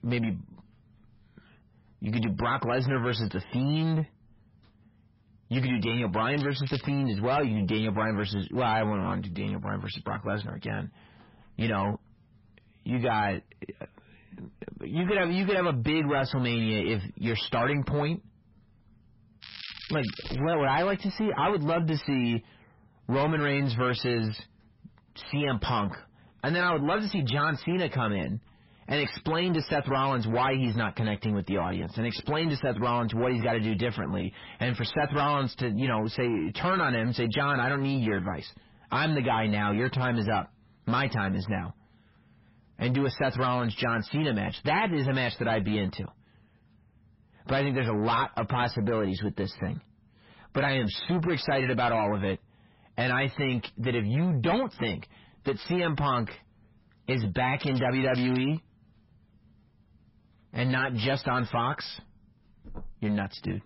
maybe you could do Brock Lesnar versus the Fiend. You could do Daniel Bryan versus the Fiend as well. You could do Daniel Bryan versus well, I wouldn't want to do Daniel Bryan versus Brock Lesnar again. You know, you got you could have you could have a big WrestleMania if your starting point. Like what would I like to see? I would love to see Roman Reigns versus CM Punk, and then I would love to see John Cena come in. And explain to Seth Rollins why he's not connecting with the audience and explain to Seth Rollins what he's got to do differently. And for Seth Rollins to, you know, say, turn on him, and say, John, I don't need your advice. I'm the guy now. Your time is up. My time is now. And do a Seth Rollins John Cena match. That is a match that I'd be into. But I think there's a lot of possibilities with this thing. But I am super excited about all of it. And I think that if you don't think that CM Punk is back in WWE, and not just on Fox, you're nuts, dude.